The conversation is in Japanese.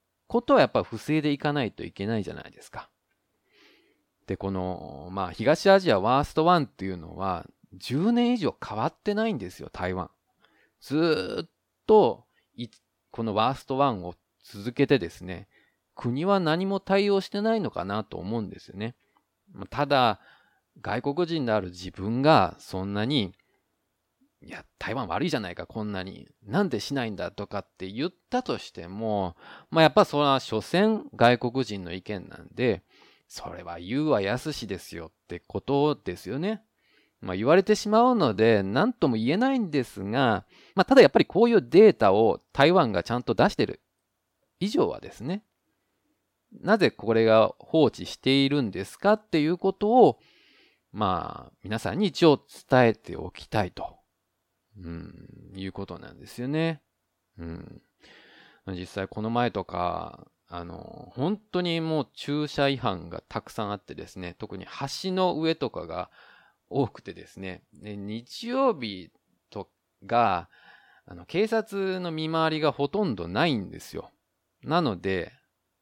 ことはやっぱり防いでいかないといけないじゃないですか。で、この、まあ東アジアワーストワンっていうのは10年以上変わってないんですよ、台湾。ずっと、このワーストワンを続けてですね、国は何も対応してないのかなと思うんですよね。ただ、外国人である自分がそんなにいや、台湾悪いじゃないか、こんなに。なんでしないんだとかって言ったとしても、まあ、やっぱそれは所詮外国人の意見なんで、それは言うは易しですよってことですよね。まあ、言われてしまうので、何とも言えないんですが、まあ、ただやっぱりこういうデータを台湾がちゃんと出してる以上はですね、なぜこれが放置しているんですかっていうことを、まあ、皆さんに一応伝えておきたいと。うん、いうことなんですよね、うん。実際この前とか、あの、本当にもう駐車違反がたくさんあってですね、特に橋の上とかが多くてですね、で日曜日とか、警察の見回りがほとんどないんですよ。なので